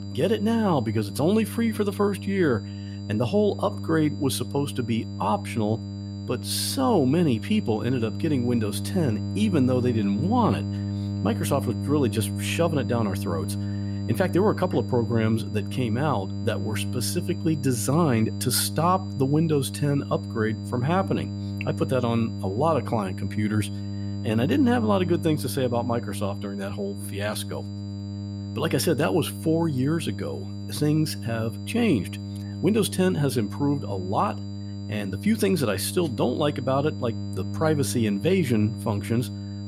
get it now because it's only free for the first year. And the whole upgrade was supposed to be optional. But so many people ended up getting Windows 10 even though they didn't want it. Microsoft was really just shoving it down our throats. In fact, there were a couple of programs that came out that were specifically designed to stop the Windows 10 upgrade from happening. I put that on a lot of client computers, and I didn't have a lot of good things to say about Microsoft during that whole fiasco. But like I said, that was four years ago. Things have changed. Windows 10 has improved a lot, and the few things that I still don't like about it, like the privacy invasion functions,